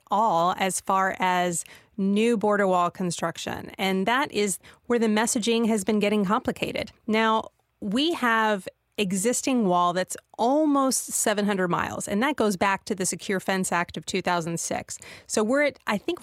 all as far as new border wall construction. And that is where the messaging has been getting complicated. Now, we have. Existing wall that's almost 700 miles, and that goes back to the Secure Fence Act of 2006. So we're at, I think,